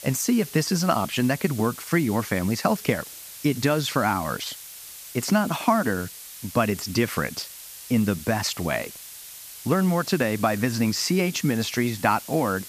and see if this is an option that could work for your family's health care. It does for ours. It's not harder, but it's different in the best way. Learn more today by visiting chministries.org